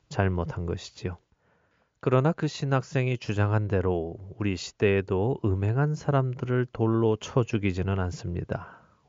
잘못한 것이지요. 그러나 그 신학생이 주장한대로 우리 시대에도 음행한 사람들을 돌로 쳐 죽이지는 않습니다.